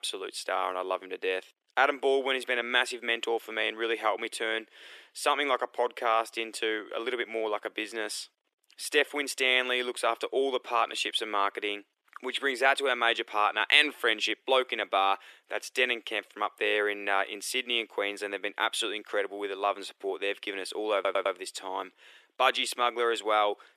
star and I love him to death. Adam Baldwin, he's been a massive mentor for me and really helped me turn something like a podcast into a little bit more like a business. Steph Wynn-Stanley looks after all the partnerships and marketing. Which brings out to our major partner and friendship, Bloke in a Bar. That's Den and Kemp from up there in uh, in Sydney and Queensland. They've been absolutely incredible with the love and support they've given us all over this time. Budgie Smuggler as well,